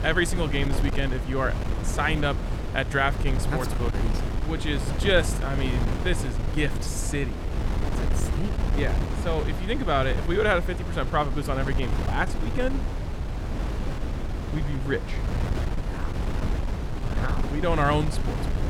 every single game this weekend if you are signed up at draftkings that's sportsbook crazy. which is just i mean this is gift city that's insane yeah so if you think about it if we would have had a 50% profit boost on every game last weekend we'd be rich yeah Wow. we do own our own sports book